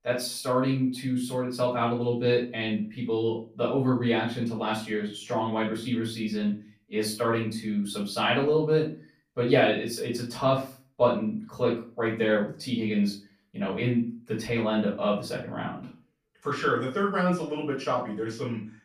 that's starting to sort itself out a little bit and people the overreaction to last year's strong wide receiver season is starting to subside a little bit but yeah it's it's a tough button click right there with T Higgins you know in the tail end of the second round for sure the third round's a little bit choppy there's some